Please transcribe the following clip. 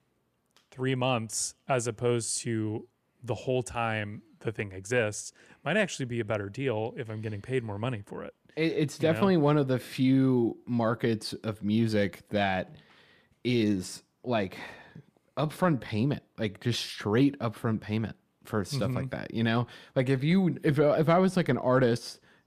Three months, as opposed to the whole time the thing exists, might actually be a better deal if I'm getting paid more money for it. It's you definitely know? one of the few markets of music that is like upfront payment, like just straight upfront payment for stuff mm-hmm. like that. You know, like if you if if I was like an artist.